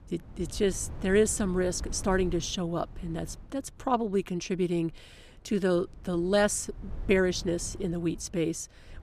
it, it just there is some risk starting to show up and that's that's probably contributing to the the less bearishness in the wheat space